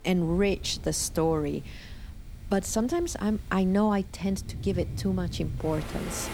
enrich the story. But sometimes I'm, I know I tend to give it too much importance.